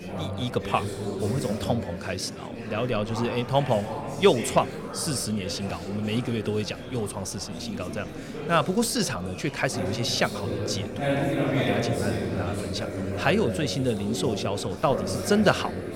第一个 part 我们会从通膨开始，聊一聊就是，哎、欸，通膨又创四十年新高，我们每一个月都会讲又创四十年新高，这样。那不过市场呢，却开始有一些向好的解读喽。那等下请 r a 来跟大家分享，还有最新的零售销售到底是真的好